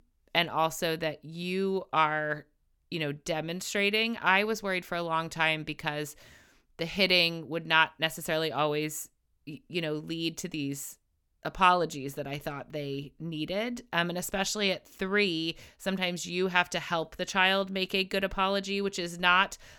and also that you are, you know, demonstrating. I was worried for a long time because the hitting would not necessarily always, you know, lead to these apologies that I thought they needed. Um, and especially at 3, sometimes you have to help the child make a good apology, which is not